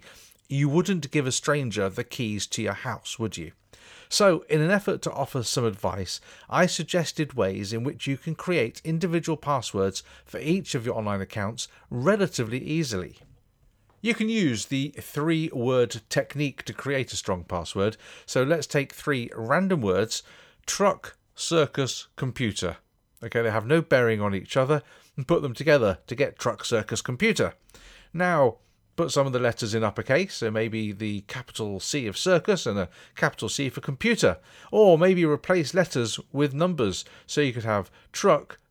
You wouldn't give a stranger the keys to your house, would you? So, in an effort to offer some advice, I suggested ways in which you can create individual passwords for each of your online accounts relatively easily. You can use the three word technique to create a strong password. So let's take three random words truck, circus, computer. Okay, they have no bearing on each other and put them together to get truck, circus, computer. Now put some of the letters in uppercase, so maybe the capital C of circus and a capital C for computer. Or maybe replace letters with numbers. So you could have truck